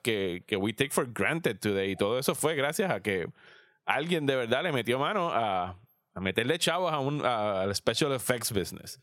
que, que we take for granted today. Y todo eso fue gracias a que alguien de verdad le metió mano a, a meterle chavos al a, a special effects business.